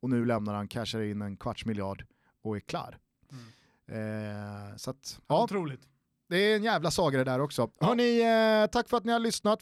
och nu lämnar han, cashar in en kvarts miljard och är klar. Mm. Eh, så att, ja. Otroligt. Det är en jävla saga det där också. Ja. Hörni, eh, tack för att ni har lyssnat.